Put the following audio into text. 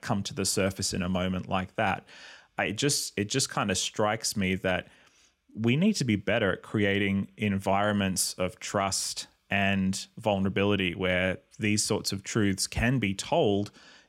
come to the surface in a moment like that I, it just, it just kind of strikes me that we need to be better at creating environments of trust and vulnerability where these sorts of truths can be told